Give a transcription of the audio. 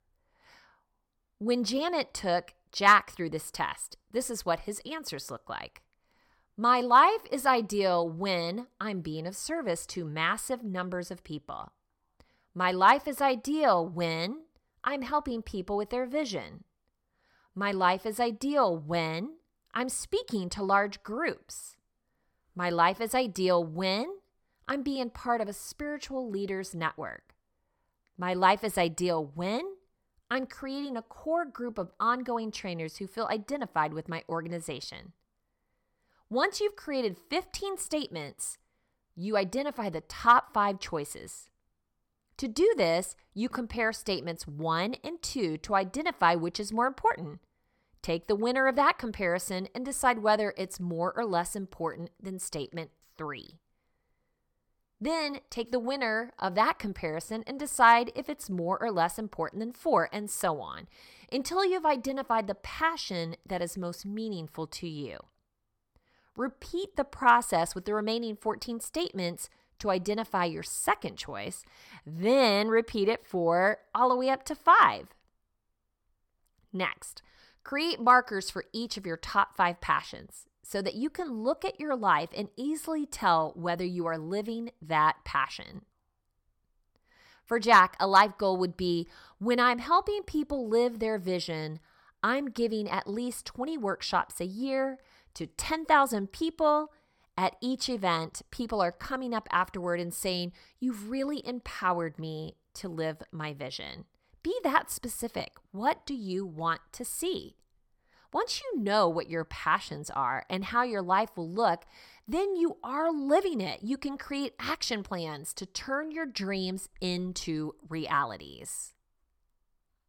When Janet took Jack through this test, this is what his answers look like. My life is ideal when I'm being of service to massive numbers of people. My life is ideal when I'm helping people with their vision. My life is ideal when I'm speaking to large groups. My life is ideal when I'm being part of a spiritual leaders network. My life is ideal when I'm creating a core group of ongoing trainers who feel identified with my organization. Once you've created 15 statements, you identify the top five choices. To do this, you compare statements one and two to identify which is more important. Take the winner of that comparison and decide whether it's more or less important than statement three. Then take the winner of that comparison and decide if it's more or less important than four, and so on, until you've identified the passion that is most meaningful to you. Repeat the process with the remaining 14 statements to identify your second choice, then repeat it for all the way up to five. Next, create markers for each of your top five passions so that you can look at your life and easily tell whether you are living that passion. For Jack, a life goal would be when I'm helping people live their vision. I'm giving at least 20 workshops a year to 10,000 people. At each event, people are coming up afterward and saying, You've really empowered me to live my vision. Be that specific. What do you want to see? Once you know what your passions are and how your life will look, then you are living it. You can create action plans to turn your dreams into realities.